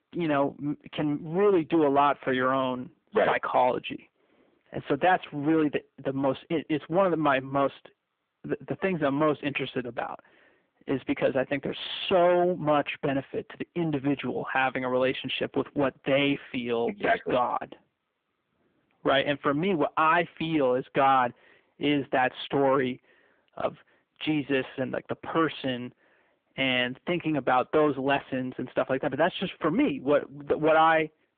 you know can really do a lot for your own psychology. And so that's really the the most. It's one of my most the, the things I'm most interested about is because i think there's so much benefit to the individual having a relationship with what they feel exactly. is god. Right? And for me what i feel is god is that story of jesus and like the person and thinking about those lessons and stuff like that but that's just for me what what i